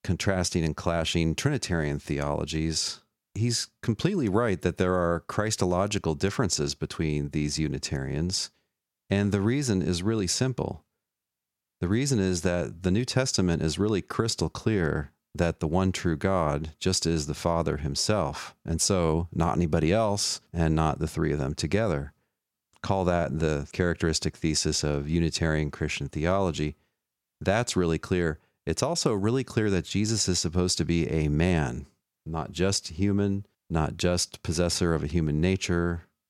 contrasting and clashing Trinitarian theologies. He's completely right that there are Christological differences between these Unitarians. And the reason is really simple the reason is that the New Testament is really crystal clear. That the one true God just is the Father himself, and so not anybody else and not the three of them together. Call that the characteristic thesis of Unitarian Christian theology. That's really clear. It's also really clear that Jesus is supposed to be a man, not just human, not just possessor of a human nature,